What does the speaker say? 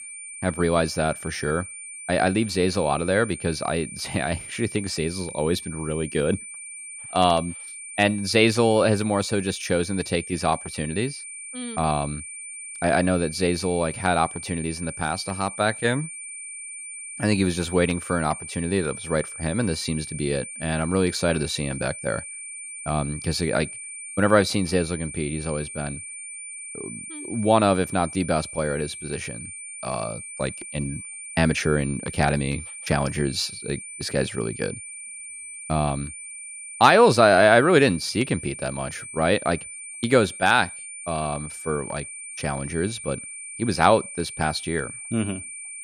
Have realized that for sure. I, I leave Zazel out of there because I, I actually think Zazel's always been really good. Um, and Zazel has more so just chosen to take these opportunities. Mm. Um, I, I know that Zazel like, had opportunities in the past to hop back in. I think he was just waiting for an opportunity that was right for him, and this seems to be it. And I'm really excited to see him back there. Because um, like whenever I've seen Zazel compete, he's always been one of, if not the best player at his position. Uh, like in amateur and academy challengers, like this guy's really good. Um, Isles, I I really didn't see compete that much, right? Like he goes back, um, for like challengers, but he was out this past year.